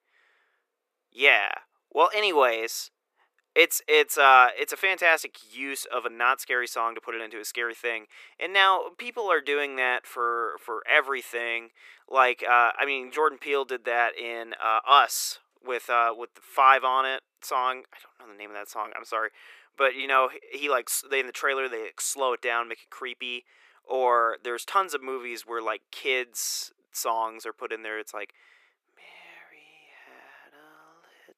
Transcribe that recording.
Yeah. Well anyways. It's it's uh it's a fantastic use of a not scary song to put it into a scary thing, and now people are doing that for for everything. Like uh, I mean, Jordan Peele did that in uh, Us with uh with the Five on It song. I don't know the name of that song. I'm sorry, but you know he, he likes they in the trailer they like, slow it down, make it creepy. Or there's tons of movies where like kids songs are put in there. It's like Mary had a